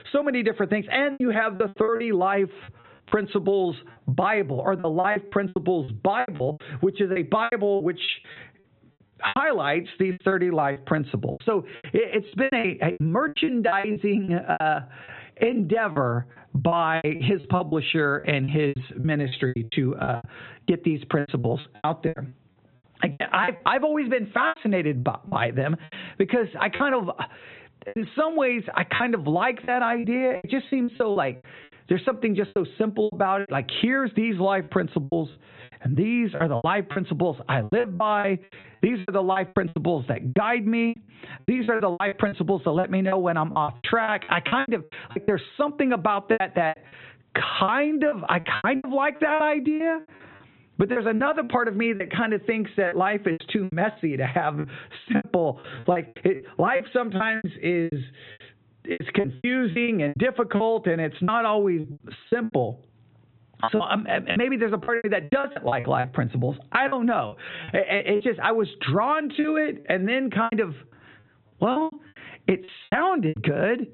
so many different things. And you have the Thirty Life Principles Bible or the Life Principles Bible, which is a Bible which highlights these Thirty Life Principles. So it, it's been a, a merchandising uh, endeavor. By his publisher and his ministry to uh, get these principles out there. Again, I've I've always been fascinated by, by them because I kind of, in some ways, I kind of like that idea. It just seems so like there's something just so simple about it. Like here's these life principles, and these are the life principles I live by. These are the life principles that guide me. These are the life principles to let me know when I'm off track. I kind of like, there's something about that, that kind of, I kind of like that idea. But there's another part of me that kind of thinks that life is too messy to have simple, like it, life sometimes is, is confusing and difficult and it's not always simple. So um, maybe there's a part of me that doesn't like life principles. I don't know. It, it's just, I was drawn to it and then kind of well, it sounded good.